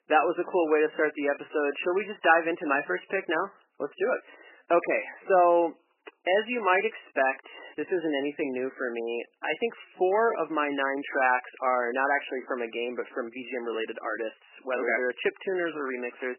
that was a cool way to start the episode shall we just dive into my first pick now let's do it okay so as you might expect, this isn't anything new for me. I think 4 of my 9 tracks are not actually from a game but from VGM related artists, whether okay. they're chip tuners or remixers,